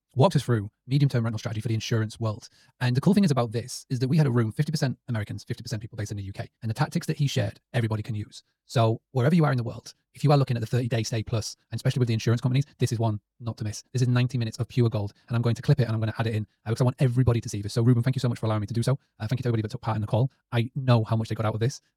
walked us through medium term rental strategy for the insurance world. And the cool thing is about this is that we had a room 50% Americans, 50% people based in the UK. And the tactics that he shared, everybody can use. So wherever you are in the world, if you are looking at the 30 day stay plus, and especially with the insurance companies, this is one not to miss. this is 90 minutes of pure gold, and i'm going to clip it and i'm going to add it in uh, because i want everybody to see this. so, ruben, thank you so much for allowing me to do so. Uh, thank you to everybody that took part in the call. i know how much they got out of this,